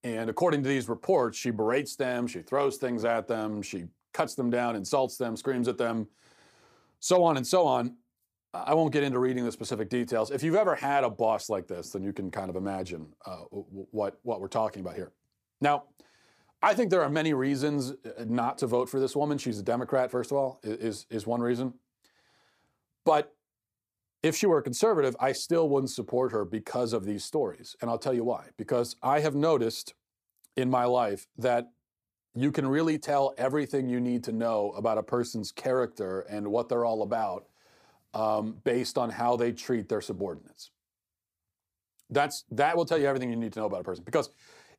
and according to these reports she berates them she throws things at them she cuts them down insults them screams at them so on and so on i won't get into reading the specific details if you've ever had a boss like this then you can kind of imagine uh, what what we're talking about here now i think there are many reasons not to vote for this woman she's a democrat first of all is is one reason but if she were a conservative, I still wouldn't support her because of these stories. And I'll tell you why. Because I have noticed in my life that you can really tell everything you need to know about a person's character and what they're all about um, based on how they treat their subordinates. That's, that will tell you everything you need to know about a person. Because